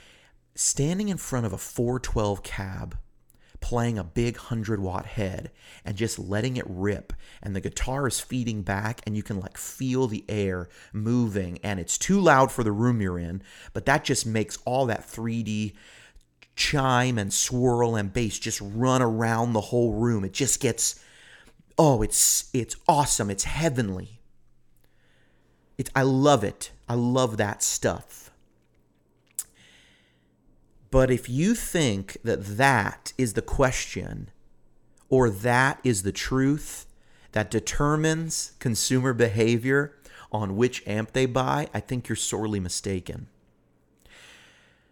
standing in front of a 412 cab playing a big 100 watt head and just letting it rip and the guitar is feeding back and you can like feel the air moving and it's too loud for the room you're in but that just makes all that 3D chime and swirl and bass just run around the whole room it just gets oh it's it's awesome it's heavenly it i love it i love that stuff but if you think that that is the question or that is the truth that determines consumer behavior on which amp they buy i think you're sorely mistaken